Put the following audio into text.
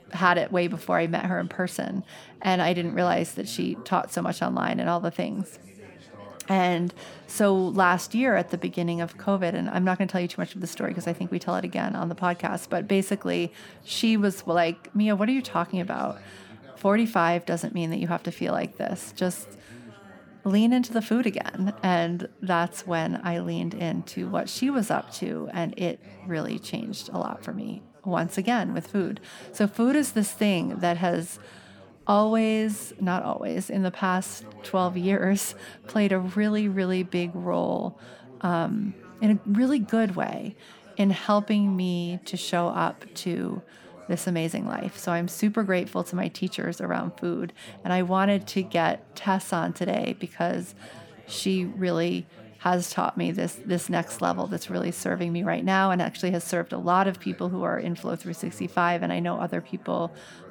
had it way before I met her in person, and I didn't realize that she taught so much online and all the things. And so last year at the beginning of COVID, and I'm not going to tell you too much of the story because I think we tell it again on the podcast. But basically, she was like Mia, what are you talking about? 45 doesn't mean that you have to feel like this. Just lean into the food again and that's when I leaned into what she was up to and it really changed a lot for me once again with food. So food is this thing that has always not always in the past 12 years played a really really big role um in a really good way in helping me to show up to this amazing life, so I'm super grateful to my teachers around food, and I wanted to get Tess on today because she really has taught me this this next level that's really serving me right now, and actually has served a lot of people who are in Flow 365. and I know other people